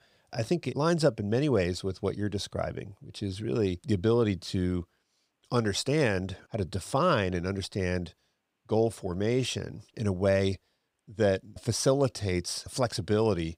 I think it lines up in many ways with what you're describing, which is really the ability to understand how to define and understand goal formation in a way that facilitates flexibility